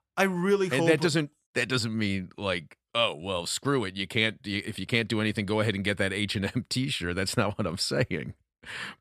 i really and hope that doesn't that doesn't mean like oh well screw it you can't if you can't do anything go ahead and get that h&m t-shirt that's not what i'm saying